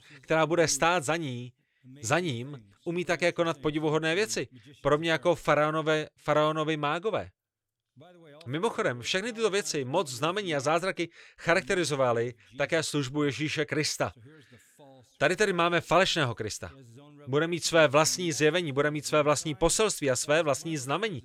která bude stát za, ní, za ním, umí také konat podivuhodné věci. Pro mě jako faraonovi mágové. Mimochodem, všechny tyto věci, moc, znamení a zázraky charakterizovaly také službu Ježíše Krista. Tady tedy máme falešného Krista. Bude mít své vlastní zjevení, bude mít své vlastní poselství a své vlastní znamení.